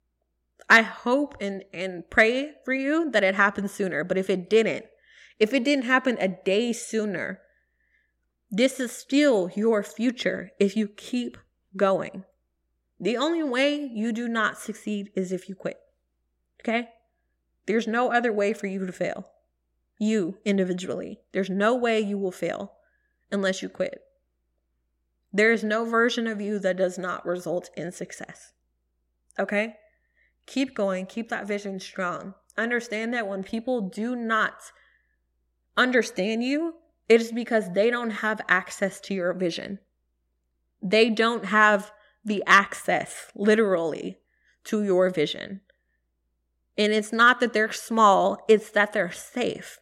I hope and and pray for you that it happens sooner, but if it didn't, if it didn't happen a day sooner, this is still your future if you keep going. The only way you do not succeed is if you quit. Okay? There's no other way for you to fail. You individually, there's no way you will fail unless you quit. There is no version of you that does not result in success. Okay? Keep going, keep that vision strong. Understand that when people do not understand you, it is because they don't have access to your vision. They don't have the access literally to your vision. And it's not that they're small, it's that they're safe.